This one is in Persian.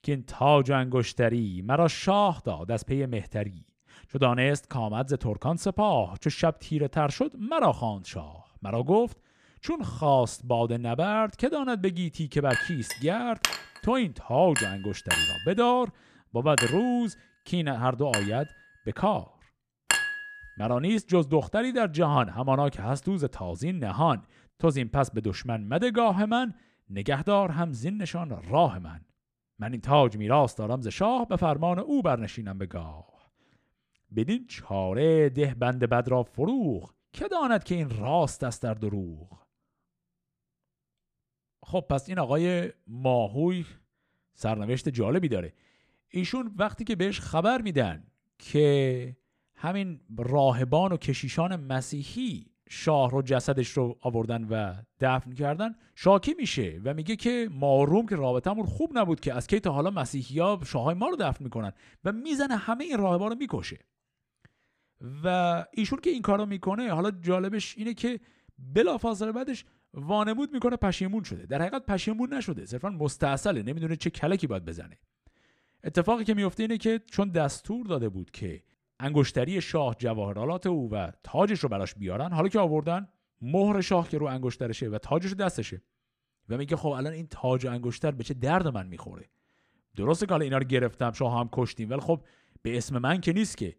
که این تاج و انگشتری مرا شاه داد از پی مهتری چو دانست کامد ز ترکان سپاه چو شب تیره تر شد مرا خواند شاه مرا گفت چون خواست باده نبرد که داند بگیتی که بر کیست گرد تو این تاج و انگشتری را بدار بعد روز که هر دو آید به نیست جز دختری در جهان همانا که هست دوز تازین نهان توزین پس به دشمن مدگاه من نگهدار هم زین نشان راه من من این تاج میراست دارم ز شاه به فرمان او برنشینم به گاه بدین چاره ده بند بد را فروغ که داند که این راست است در دروغ خب پس این آقای ماهوی سرنوشت جالبی داره ایشون وقتی که بهش خبر میدن که همین راهبان و کشیشان مسیحی شاه رو جسدش رو آوردن و دفن کردن شاکی میشه و میگه که ما روم که رابطهمون خوب نبود که از کی تا حالا مسیحی ها شاه های ما رو دفن میکنن و میزنه همه این راهبان رو میکشه و ایشون که این کار رو میکنه حالا جالبش اینه که بلافاصله بعدش وانمود میکنه پشیمون شده در حقیقت پشیمون نشده صرفا مستعصله نمیدونه چه کلکی باید بزنه اتفاقی که میفته اینه که چون دستور داده بود که انگشتری شاه جواهرالات او و تاجش رو براش بیارن حالا که آوردن مهر شاه که رو انگشترشه و تاجش دستشه و میگه خب الان این تاج و انگشتر به چه درد من میخوره درسته که الان اینا رو گرفتم شاه هم کشتیم ولی خب به اسم من که نیست